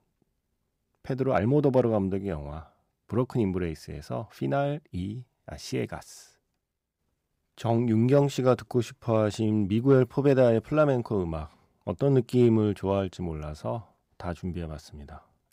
페드로 알모도바르 감독의 영화 브로큰 임브레이스에서 피날 이 아시에가스. 정 윤경 씨가 듣고 싶어 하신 미구엘 포베다의 플라멩코 음악, 어떤 느낌을 좋아할지 몰라서 다 준비해봤습니다.